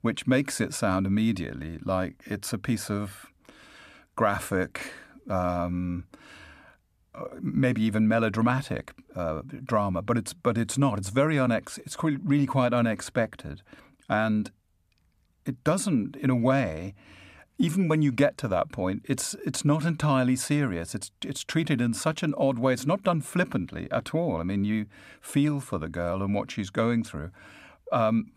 which makes it sound immediately like it's a piece of graphic um, maybe even melodramatic uh, drama, but it's but it's not. It's very unex it's quite, really quite unexpected and it doesn't in a way even when you get to that point, it's, it's not entirely serious. It's, it's treated in such an odd way. It's not done flippantly at all. I mean, you feel for the girl and what she's going through. Um,